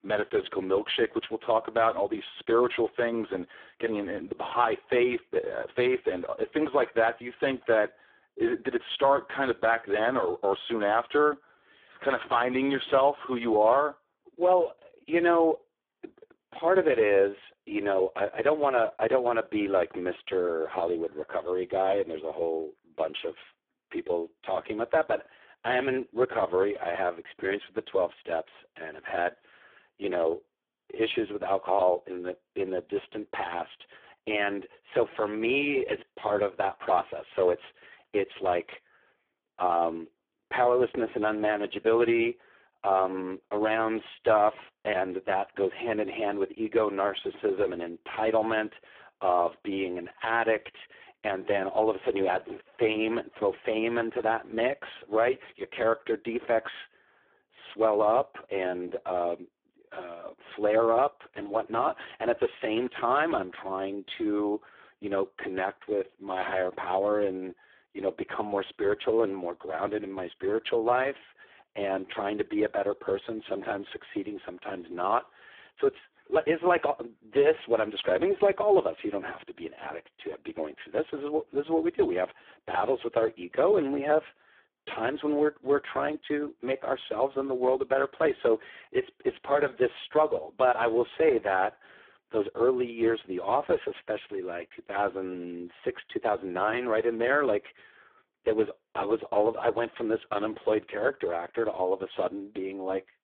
metaphysical milkshake which we'll talk about and all these spiritual things and getting in, in the baha'i faith, uh, faith and things like that do you think that is it did it start kind of back then or or soon after it's kind of finding yourself, who you are. Well, you know, part of it is, you know, I don't want to, I don't want to be like Mister Hollywood recovery guy, and there's a whole bunch of people talking about that. But I am in recovery. I have experience with the twelve steps, and have had, you know, issues with alcohol in the in the distant past. And so for me, it's part of that process. So it's it's like, um. Powerlessness and unmanageability um, around stuff, and that goes hand in hand with ego, narcissism, and entitlement of being an addict. And then all of a sudden, you add fame and throw fame into that mix. Right, your character defects swell up and um, uh, flare up and whatnot. And at the same time, I'm trying to, you know, connect with my higher power and. You know, become more spiritual and more grounded in my spiritual life, and trying to be a better person. Sometimes succeeding, sometimes not. So it's is like this. What I'm describing is like all of us. You don't have to be an addict to be going through this. This is, what, this is what we do. We have battles with our ego, and we have times when we're we're trying to make ourselves and the world a better place. So it's it's part of this struggle. But I will say that those early years of the office especially like 2006 2009 right in there like there was I was all of I went from this unemployed character actor to all of a sudden being like